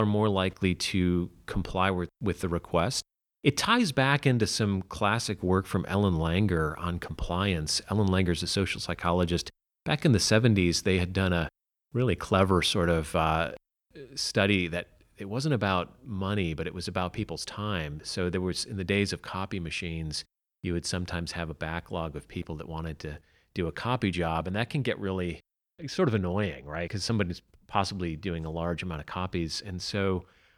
more likely to comply with, with the request it ties back into some classic work from ellen langer on compliance ellen langer is a social psychologist back in the 70s they had done a really clever sort of uh, study that it wasn't about money but it was about people's time so there was in the days of copy machines you would sometimes have a backlog of people that wanted to do a copy job and that can get really sort of annoying right because somebody's possibly doing a large amount of copies and so